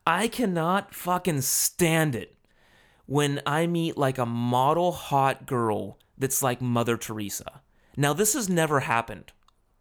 I cannot fucking stand it when I meet like a model hot girl that's like Mother Teresa. Now, this has never happened,